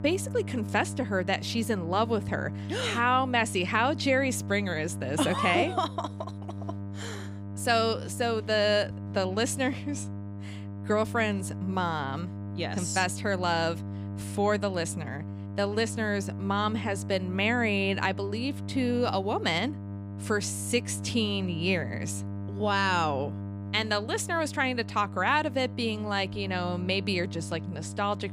basically confess to her that she's in love with her how messy how jerry springer is this okay so so the the listener's girlfriend's mom yes confessed her love for the listener the listener's mom has been married i believe to a woman for 16 years wow and the listener was trying to talk her out of it, being like, you know, maybe you're just like nostalgic